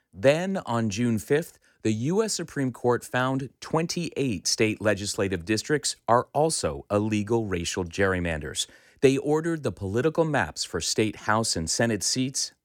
Then, on June 5th, the U.S. Supreme Court found 28 state legislative districts are also illegal racial gerrymanders. They ordered the political maps for state House and Senate seats